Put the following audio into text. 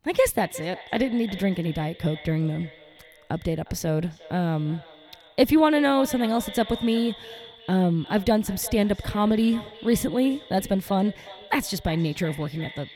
I guess that's it. I didn't need to drink any Diet Coke during the update episode. Um, if you want to know something else that's up with me, um, i've done some stand-up comedy recently that's been fun that's just by nature of working at the,